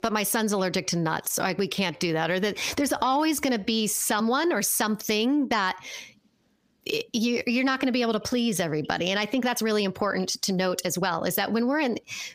"But my son's allergic to nuts. Like, so we can't do that." Or that there's always going to be someone or something that you're not going to be able to please everybody. And I think that's really important to note as well is that when we're in,